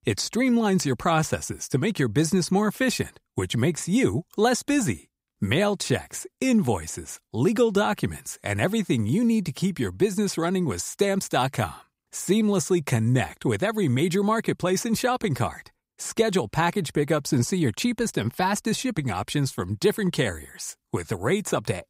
It streamlines your processes to make your business more efficient, which makes you less busy. Mail checks, invoices, legal documents, and everything you need to keep your business running with stamps.com seamlessly connect with every major marketplace and shopping cart. Schedule package pickups and see your cheapest and fastest shipping options from different carriers. With rates up to